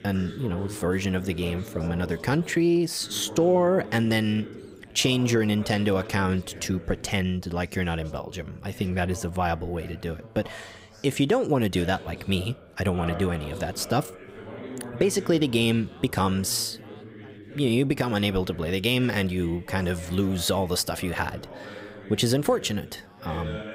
and, you know, version of the game from another country's store and then, Change your Nintendo account to pretend like you're not in Belgium. I think that is a viable way to do it. But if you don't want to do that, like me, I don't want to do any of that stuff. Basically, the game becomes, you know, you become unable to play the game and you kind of lose all the stuff you had, which is unfortunate. Um,